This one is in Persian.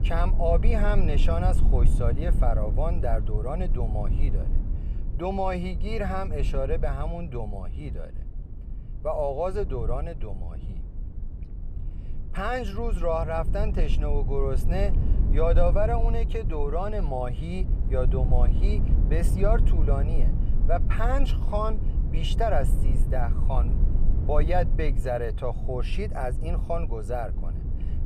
کم آبی هم نشان از خوشصالی فراوان در دوران دوماهی داره دو ماهی گیر هم اشاره به همون دوماهی داره و آغاز دوران دوماهی پنج روز راه رفتن تشنه و گرسنه یادآور اونه که دوران ماهی یا دو ماهی بسیار طولانیه و پنج خان بیشتر از 13 خان باید بگذره تا خورشید از این خان گذر کنه